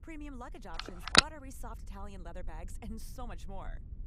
premium luggage options, buttery soft Italian leather bags, and so much more.